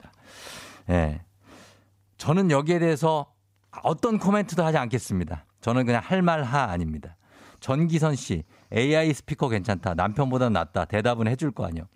예, 네. 저는 여기에 대해서 어떤 코멘트도 하지 않겠습니다. 저는 그냥 할말하 아닙니다. 전기선 씨 AI 스피커 괜찮다 남편보다 낫다 대답은 해줄 거 아니요.